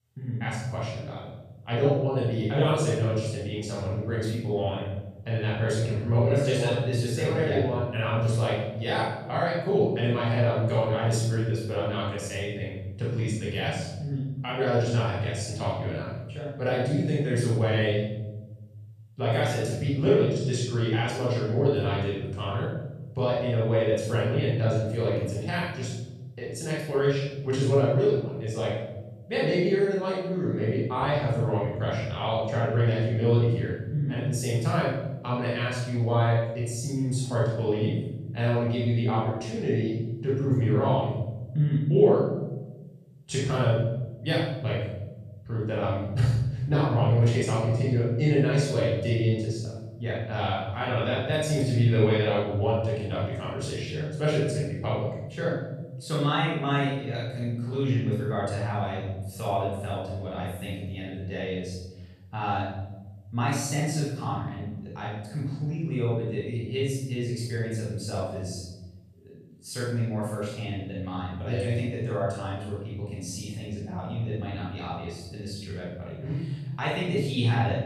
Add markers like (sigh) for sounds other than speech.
mm-hmm. ask a question about it. I don't want to be, I honestly have no interest in being someone who brings people on. And then that person can promote whatever it's they want, is just say a, whatever yeah. they want. And I'm just like, yeah, all right, cool. And in my head, I'm going, I disagree with this, but I'm not going to say anything to please the guest. Mm-hmm. I'd rather just not have guests and talk you and I. Sure. But I do think there's a way, like I said, to be literally just disagree as much or more than I did with Connor, but in a way that's friendly and doesn't feel like it's intact. Just it's an exploration, which is what I really want. Is like, yeah, maybe you're an enlightened guru. Maybe I have the wrong impression. I'll try to bring that humility here. Mm-hmm. And at the same time. I'm going to ask you why it seems hard to believe, and I want to give you the opportunity to prove me wrong, mm-hmm. or to kind of, yeah, like, prove that I'm (laughs) not wrong. In which case, I'll continue to, in a nice way, dig into stuff. Yeah, uh, I don't know. That that seems to be the way that I would want to conduct a conversation, sure. especially if it's going to be public. Sure. So my my uh, conclusion with regard to how I thought and felt and what I think at the end of the day is. Uh, my sense of Connor and I've completely opened it. his his experience of himself is certainly more firsthand than mine. But yeah, I do yeah. think that there are times where people can see things about you that might not be obvious, and this is true of everybody. Mm-hmm. I think that he had a